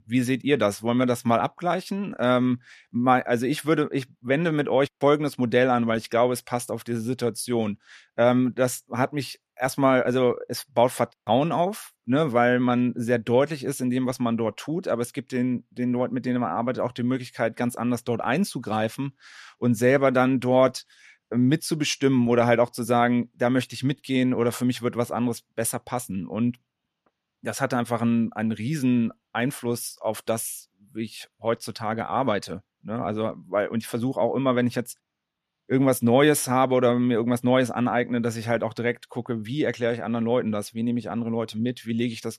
Wie seht ihr das? Wollen wir das mal abgleichen? Ähm, Also ich würde, ich wende mit euch folgendes Modell an, weil ich glaube, es passt auf diese Situation. Ähm, Das hat mich erstmal, also es baut Vertrauen auf, weil man sehr deutlich ist in dem, was man dort tut. Aber es gibt den, den Leuten, mit denen man arbeitet, auch die Möglichkeit, ganz anders dort einzugreifen und selber dann dort mitzubestimmen oder halt auch zu sagen, da möchte ich mitgehen oder für mich wird was anderes besser passen. Und das hatte einfach einen, einen riesen Einfluss auf das, wie ich heutzutage arbeite. Ja, also weil, und ich versuche auch immer, wenn ich jetzt irgendwas Neues habe oder mir irgendwas Neues aneigne, dass ich halt auch direkt gucke, wie erkläre ich anderen Leuten das, wie nehme ich andere Leute mit, wie lege ich das